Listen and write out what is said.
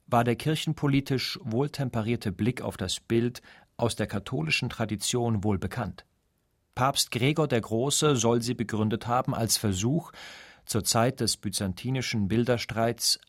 war der kirchenpolitisch wohltemperierte Blick auf das Bild aus der katholischen Tradition wohl bekannt. Papst Gregor der Große soll sie begründet haben als Versuch, zur Zeit des byzantinischen Bilderstreits